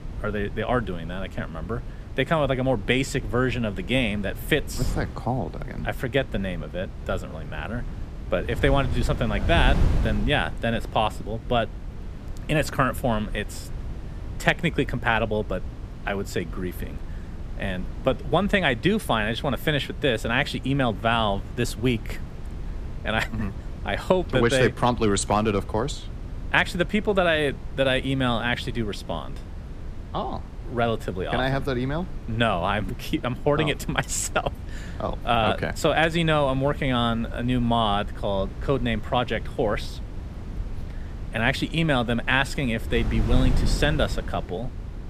Or they they are doing that. I can't remember. They come with like a more basic version of the game that fits. What's that called again? I forget the name of it. Doesn't really matter. But if they want to do something like yeah, that, then yeah, then it's possible. But in its current form, it's technically compatible, but I would say griefing. And but one thing I do find. I just want to finish with this, and I actually emailed Valve this week and i, mm-hmm. I hope to that which they they promptly responded of course actually the people that i that i email actually do respond oh relatively often can i have that email no i'm i'm hoarding oh. it to myself oh uh, okay so as you know i'm working on a new mod called codename project horse and i actually emailed them asking if they'd be willing to send us a couple